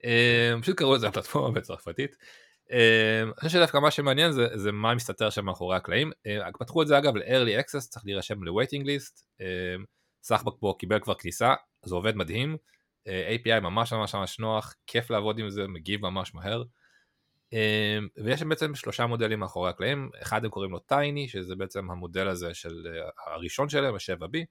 פשוט קראו לזה הפלטפורמה בצרפתית אני חושב שדווקא מה שמעניין זה מה מסתתר שם מאחורי הקלעים, פתחו את זה אגב ל-Early Access, צריך להירשם ל waiting List, סחבק פה קיבל כבר כניסה, זה עובד מדהים, API ממש ממש ממש נוח, כיף לעבוד עם זה, מגיב ממש מהר, ויש להם בעצם שלושה מודלים מאחורי הקלעים, אחד הם קוראים לו טייני, שזה בעצם המודל הזה של הראשון שלהם, השבע 7 b